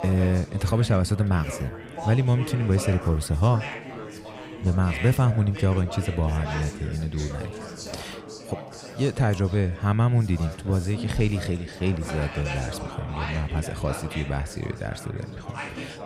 انتخابش توسط مغزه ولی ما میتونیم با یه سری پروسه ها به مغز بفهمونیم که آقا این چیز با اینو دور نریز خب یه تجربه هممون دیدیم تو بازی که خیلی خیلی خیلی زیاد داریم درس میخونیم یه مبحث خاصی توی بحثی روی درسی داریم میخونیم